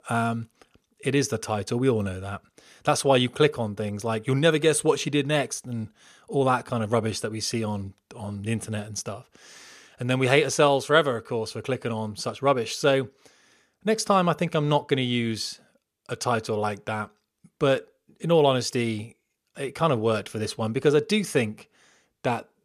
Um, It is the title. We all know that. That's why you click on things like you'll never guess what she did next, and all that kind of rubbish that we see on. On the internet and stuff. And then we hate ourselves forever, of course, for clicking on such rubbish. So, next time, I think I'm not going to use a title like that. But in all honesty, it kind of worked for this one because I do think that